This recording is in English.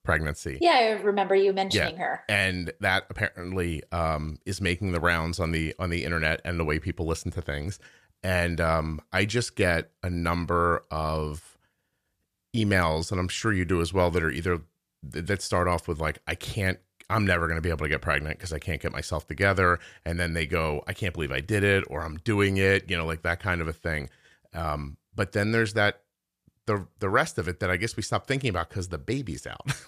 pregnancy. Yeah, I remember you mentioning yeah. her, and that apparently um, is making the rounds on the on the internet and the way people listen to things. And um, I just get a number of emails, and I'm sure you do as well, that are either that start off with like I can't, I'm never going to be able to get pregnant because I can't get myself together, and then they go, I can't believe I did it, or I'm doing it, you know, like that kind of a thing. Um, but then there's that the the rest of it that I guess we stop thinking about because the baby's out,